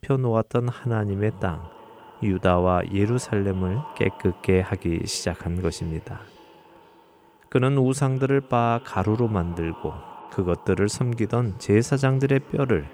놓았던 하나님의 땅, 유다와 예루살렘을 깨끗게 하기 시작한 것입니다. 그는 우상들을 빠 가루로 만들고 그것들을 섬기던 제사장들의 뼈를